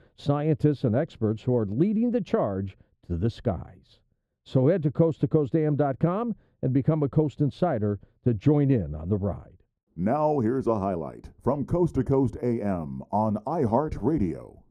scientists and experts who are leading the charge to the skies. So, head to coast 2 and become a Coast Insider to join in on the ride. Now, here's a highlight from Coast to Coast AM on iHeartRadio.